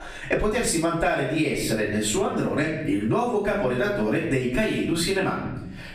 e potersi vantare di essere nel suo androne il nuovo caporedattore dei Caiedu Cinema.